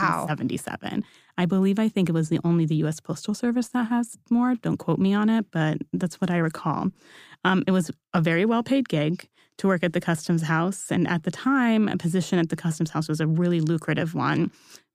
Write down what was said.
wow. i believe i think it was the only the u.s postal service that has more don't quote me on it but that's what i recall um, it was a very well paid gig to work at the customs house and at the time a position at the customs house was a really lucrative one